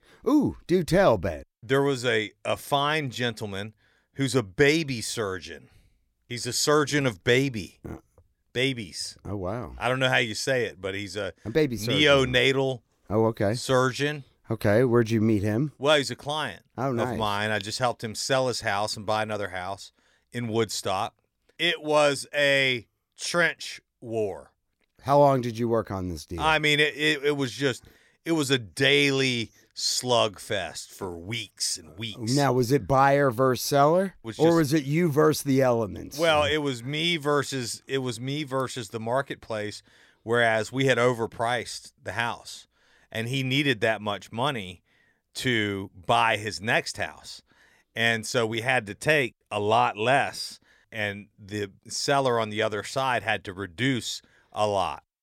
Ooh, do tell, Ben. There was a a fine gentleman who's a baby surgeon. He's a surgeon of baby uh, babies. Oh, wow. I don't know how you say it, but he's a, a baby surgeon. neonatal Oh, okay. surgeon Okay, where'd you meet him? Well, he's a client oh, nice. of mine. I just helped him sell his house and buy another house in Woodstock. It was a trench war. How long did you work on this deal? I mean, it it, it was just it was a daily slugfest for weeks and weeks. Now, was it buyer versus seller, Which or just, was it you versus the elements? Well, it was me versus it was me versus the marketplace, whereas we had overpriced the house. And he needed that much money to buy his next house. And so we had to take a lot less. And the seller on the other side had to reduce a lot.